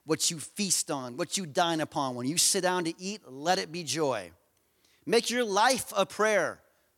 what you feast on, what you dine upon. When you sit down to eat, let it be joy. Make your life a prayer.